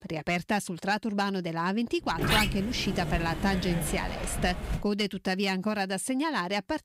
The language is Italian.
Riaperta sul tratto urbano della A24 anche l'uscita per la Tangenziale Est. Code tuttavia ancora da segnalare a